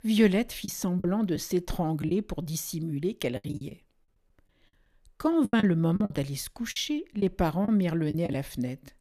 Violette fit semblant de s'étrangler pour dissimuler qu'elle riait. Quand vint le moment d'aller se coucher, les parents mirent le nez à la fenêtre.